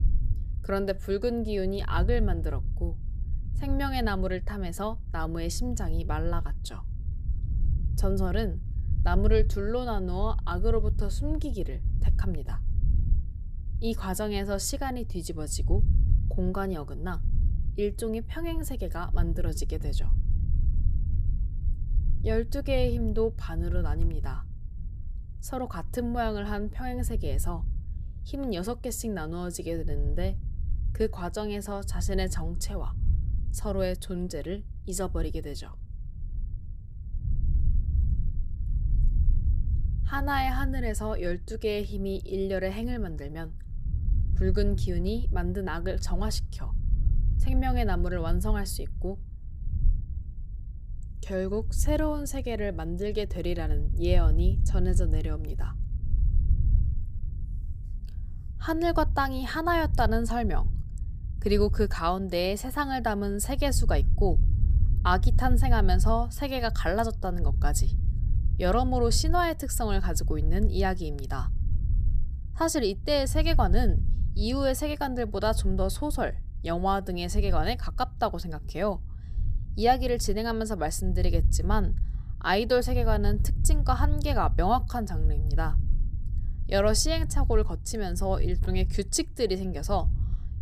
그런데 붉은 기운이 악을 만들었고, 생명의 나무를 탐해서 나무의 심장이 말라갔죠. 전설은 나무를 둘로 나누어 악으로부터 숨기기를 택합니다. 이 과정에서 시간이 뒤집어지고, 공간이 어긋나 일종의 평행세계가 만들어지게 되죠. 12개의 힘도 반으로 나뉩니다. 서로 같은 모양을 한 평행세계에서 힘은 6개씩 나누어지게 되는데 그 과정에서 자신의 정체와 서로의 존재를 잊어버리게 되죠. 하나의 하늘에서 12개의 힘이 일렬의 행을 만들면 붉은 기운이 만든 악을 정화시켜 생명의 나무를 완성할 수 있고 결국 새로운 세계를 만들게 되리라는 예언이 전해져 내려옵니다. 하늘과 땅이 하나였다는 설명, 그리고 그 가운데에 세상을 담은 세계수가 있고 아기 탄생하면서 세계가 갈라졌다는 것까지 여러모로 신화의 특성을 가지고 있는 이야기입니다. 사실 이때의 세계관은 이후의 세계관들보다 좀더 소설, 영화 등의 세계관에 가깝다고 생각해요. 이야기를 진행하면서 말씀드리겠지만, 아이돌 세계관은 특징과 한계가 명확한 장르입니다. 여러 시행착오를 거치면서 일종의 규칙들이 생겨서,